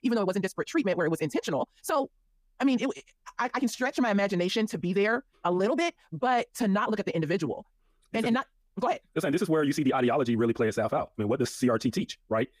even though it wasn't disparate treatment where it was intentional. So, I mean, it. it I, I can stretch my imagination to be there a little bit but to not look at the individual and, saying, and not go ahead you're saying this is where you see the ideology really play itself out i mean what does crt teach right